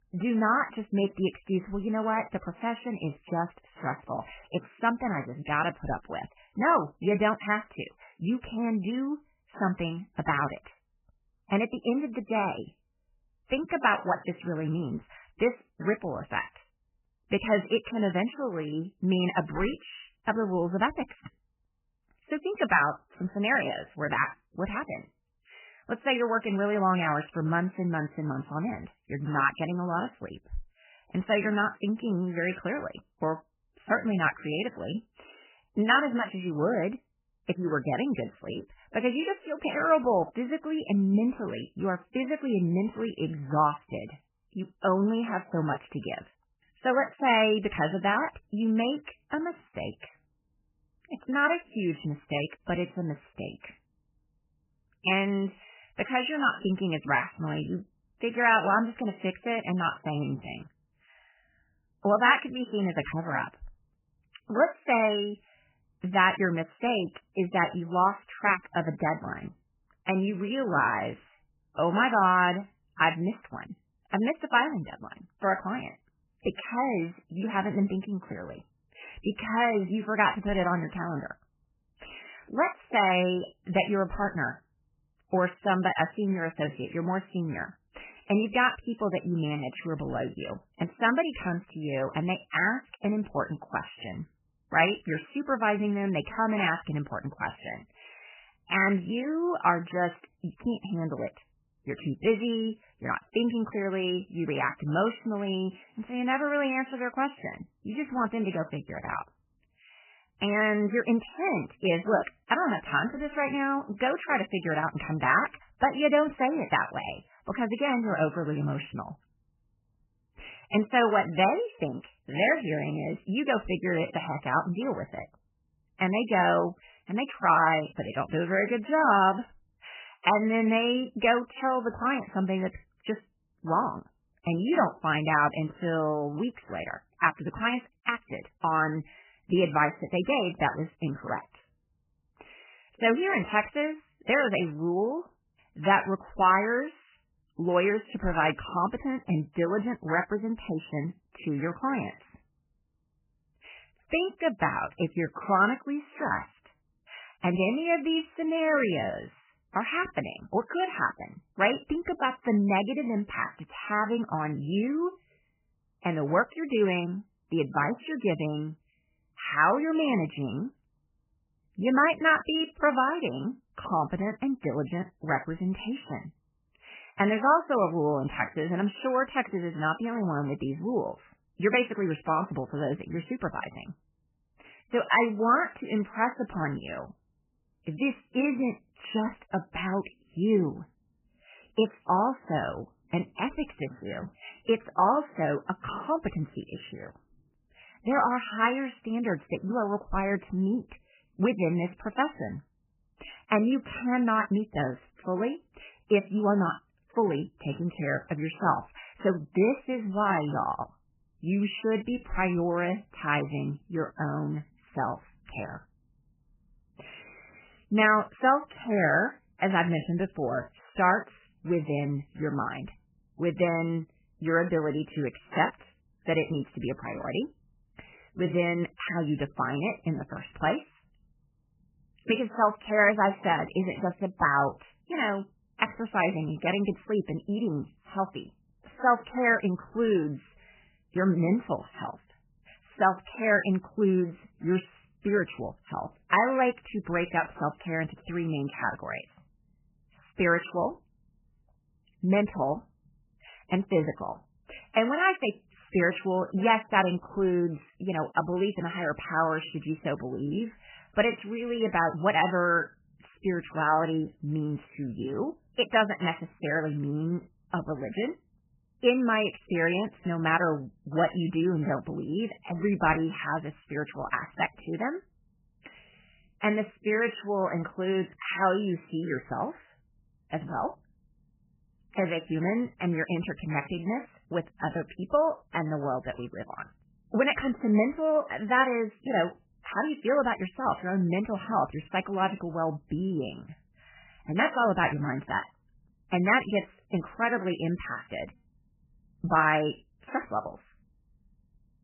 do not just make the excuse, well, you know what? The profession is just stressful. It's something I just got to put up with. No, you don't have to. You can do something about it. And at the end of the day, think about what this really means this ripple effect. Because it can eventually mean a breach of the rules of ethics. So, think about some scenarios where that would happen. Let's say you're working really long hours for months and months and months on end. You're not getting a lot of sleep. And so, you're not thinking very clearly, or certainly not creatively. Not as much as you would if you were getting good sleep, because you just feel terrible physically and mentally. You are physically and mentally exhausted. You only have so much to give. So let's say because of that, you make a mistake. It's not a huge mistake, but it's a mistake. And because you're not thinking as rationally, you figure out, well, I'm just going to fix it and not say anything. Well, that could be seen as a cover up. Let's say that your mistake is that you've lost track of a deadline and you realize, oh my God, I've missed one. I've missed a filing deadline for a client because you haven't been thinking clearly because you forgot to put it on your calendar let's say that you're a partner or some a senior associate you're more senior and you've got people that you manage who are below you and somebody comes to you and they ask an important question right you're supervising them they come and ask an important question and you are just you can't handle it you're too busy. You're not thinking clearly. You react emotionally. And so you never really answer their question. You just want them to go figure it out. And your intent is look, I don't have time for this right now. Go try to figure it out and come back. But you don't say it that way because, again, you're overly emotional. And so what they think they're hearing is you go figure it the heck out and deal with it. And they go and they try, but they don't do a very good job. And then they go tell the client something that's just wrong. And you don't find out until weeks later after the clients acted on the advice that they gave that was incorrect. So, here in Texas, there is a rule that requires lawyers to provide competent and diligent representation to your clients. Think about if you're chronically stressed and any of these scenarios. Are happening or could happen, right? Think about the negative impact it's having on you and the work you're doing, the advice you're giving, how you're managing. You might not be providing competent and diligent representation. And there's also a rule in Texas, and I'm sure Texas is not the only one with these rules. You're basically responsible for those that you're supervising. So I want to impress upon you. This isn't just about you. It's also an ethics issue. It's also a competency issue. There are higher standards that you are required to meet within this profession, and you cannot meet those fully if you are not fully taking care of yourself. So, this is why, y'all, you should be prioritizing your own self care. Now, self care, as I've mentioned before, starts within your mind, within your ability to accept that it needs to be a priority, within how you define it in the first place. Because self care, as I've said, isn't just about, you know, exercising and getting good sleep and eating healthy. Self care includes your mental health self care includes your spiritual health i like to break up self care into three main categories spiritual mental and physical and when i say spiritual yes that includes you know a belief in a higher power should you so believe but it's really about whatever spirituality means to you it doesn't necessarily mean a religion in my experience, no matter what you do and don't believe, everybody has a spiritual aspect to them. And the spiritual includes how you see yourself as well as a human and your interconnectedness with other people and the world that we live on. When it comes to mental, that is, you know, how do you feel about yourself, your own mental health, your psychological well being? And that's all about your mindset. And that gets incredibly impacted. By stress levels.